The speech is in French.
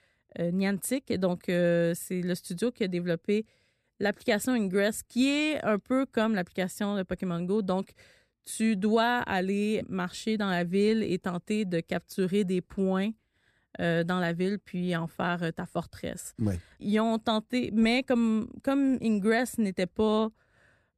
euh, Niantic. Donc, euh, c'est le studio qui a développé l'application Ingress, qui est un peu comme l'application de Pokémon Go. Donc, tu dois aller marcher dans la ville et tenter de capturer des points. Euh, dans la ville puis en faire euh, ta forteresse oui. ils ont tenté mais comme comme Ingress n'était pas